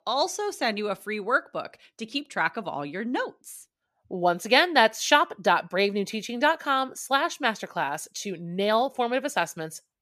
also send you a free workbook to keep track of all your notes. Once again, that's shop.bravenewteaching.com slash masterclass to nail formative assessments